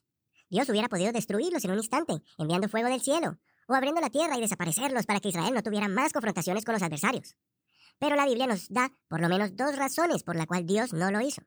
Dios hubiera podido destruirlos en un instante, enviando fuego del cielo, o abriendo la tierra y desaparecerlos para que Israel no tuviera más confrontaciones con los adversarios. Pero la Biblia nos da por lo menos dos razones por la cual Dios no lo hizo.